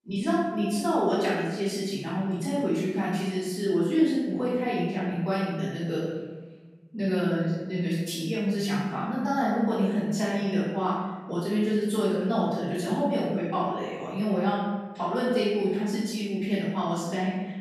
你知道，你知道我讲的这些事情，然后你再回去看，其实是我觉得是不会太影响你观影的那个、那个、那个体验或是想法。那当然，如果你很在意的话，我这边就是做一个 note，就是后面我会爆雷哦，因为我要讨论这一部它是纪录片的话，我实在